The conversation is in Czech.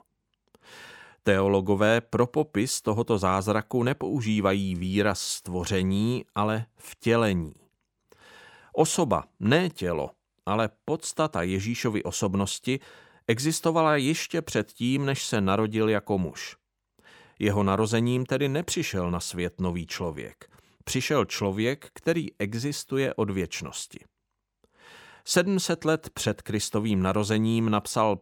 Teologové pro popis tohoto zázraku nepoužívají výraz stvoření, ale vtělení. Osoba, ne tělo, ale podstata Ježíšovy osobnosti existovala ještě před tím, než se narodil jako muž. Jeho narozením tedy nepřišel na svět nový člověk. Přišel člověk, který existuje od věčnosti. 700 let před Kristovým narozením napsal